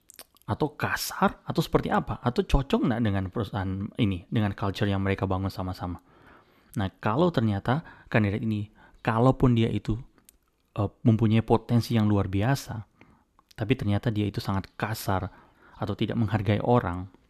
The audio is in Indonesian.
atau kasar atau seperti apa atau cocok nggak dengan perusahaan ini dengan culture yang mereka bangun sama-sama nah kalau ternyata kandidat ini kalaupun dia itu Mempunyai potensi yang luar biasa, tapi ternyata dia itu sangat kasar atau tidak menghargai orang,